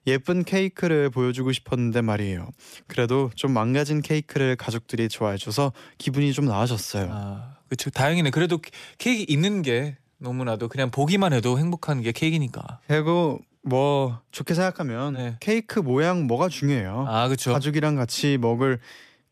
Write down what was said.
예쁜 케이크를 보여주고 싶었는데 말이에요. 그래도 좀 망가진 케이크를 가족들이 좋아해줘서 기분이 좀 나아졌어요. 아, 그렇 다행히는 그래도 케이 크 있는 게 너무나도 그냥 보기만 해도 행복한 게 케이니까. 그고 뭐, 좋게 생각하면, 네. 케이크 모양 뭐가 중요해요? 아, 그죠 가족이랑 같이 먹을